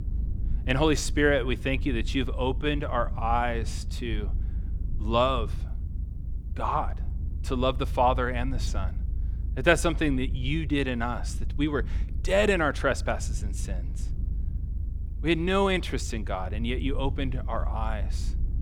And Holy Spirit, we thank you that you've opened our eyes to love God, to love the Father and the Son. That that's something that you did in us, that we were dead in our trespasses and sins. We had no interest in God, and yet you opened our eyes